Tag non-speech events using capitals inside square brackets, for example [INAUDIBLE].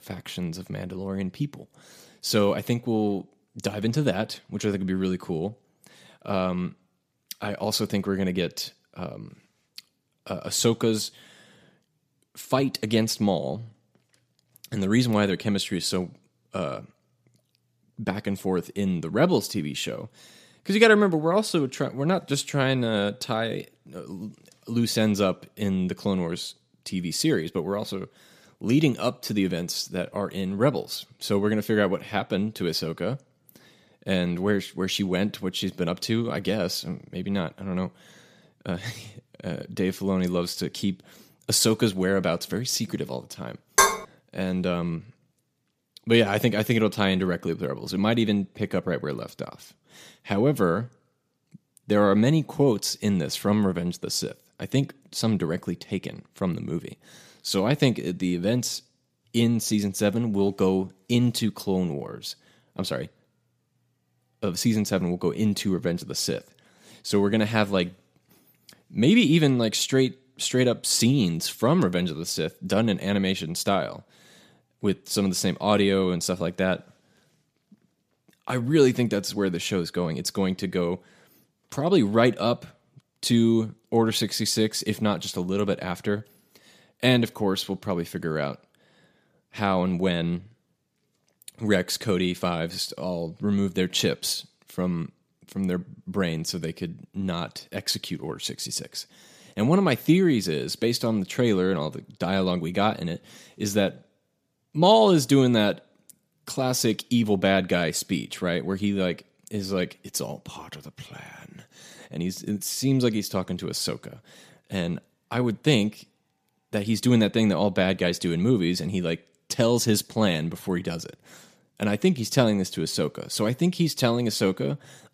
factions of Mandalorian people? So I think we'll dive into that, which I think would be really cool. Um, I also think we're going to get um, uh, Ahsoka's. Fight against Maul, and the reason why their chemistry is so uh, back and forth in the Rebels TV show, because you got to remember, we're also trying—we're not just trying to tie loose ends up in the Clone Wars TV series, but we're also leading up to the events that are in Rebels. So we're going to figure out what happened to Ahsoka and where she- where she went, what she's been up to. I guess, maybe not. I don't know. Uh, [LAUGHS] Dave Filoni loves to keep. Ahsoka's whereabouts very secretive all the time. And, um, but yeah, I think, I think it'll tie in directly with the Rebels. It might even pick up right where it left off. However, there are many quotes in this from Revenge of the Sith. I think some directly taken from the movie. So I think the events in season seven will go into Clone Wars. I'm sorry. Of season seven will go into Revenge of the Sith. So we're going to have like, maybe even like straight. Straight up scenes from Revenge of the Sith done in animation style with some of the same audio and stuff like that. I really think that's where the show is going. It's going to go probably right up to order sixty six if not just a little bit after. and of course, we'll probably figure out how and when Rex, Cody fives all remove their chips from from their brains so they could not execute order sixty six and one of my theories is based on the trailer and all the dialogue we got in it, is that Maul is doing that classic evil bad guy speech right where he like is like it's all part of the plan and he's it seems like he's talking to ahsoka, and I would think that he's doing that thing that all bad guys do in movies, and he like tells his plan before he does it, and I think he's telling this to ahsoka, so I think he's telling ahsoka,